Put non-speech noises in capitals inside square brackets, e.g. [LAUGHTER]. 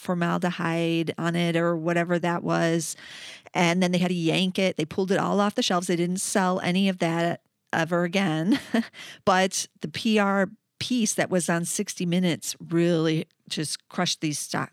formaldehyde on it or whatever that was. And then they had to yank it. They pulled it all off the shelves. They didn't sell any of that ever again. [LAUGHS] but the PR piece that was on 60 minutes really just crushed these stock